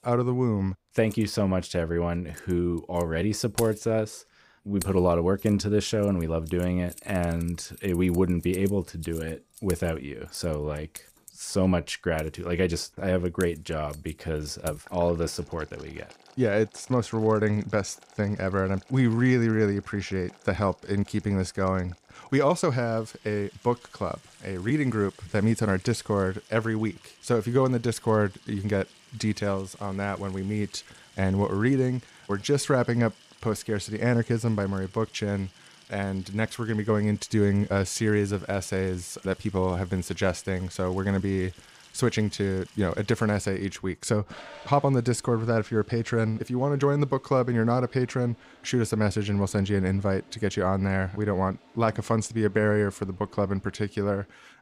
out of the womb. Thank you so much to everyone who already supports us. We put a lot of work into this show and we love doing it and we wouldn't be able to do it without you. So like so much gratitude. Like I just I have a great job because of all of the support that we get. Yeah, it's the most rewarding, best thing ever. And we really, really appreciate the help in keeping this going. We also have a book club, a reading group that meets on our Discord every week. So if you go in the Discord, you can get details on that when we meet and what we're reading. We're just wrapping up Post Scarcity Anarchism by Murray Bookchin. And next, we're going to be going into doing a series of essays that people have been suggesting. So we're going to be switching to you know a different essay each week so hop on the discord for that if you're a patron if you want to join the book club and you're not a patron shoot us a message and we'll send you an invite to get you on there we don't want lack of funds to be a barrier for the book club in particular